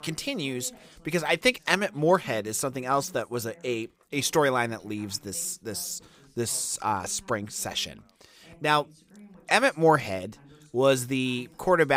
continues because I think Emmett Moorhead is something else that was a, a, a storyline that leaves this, this, this uh, spring session. Now, Emmett Moorhead was the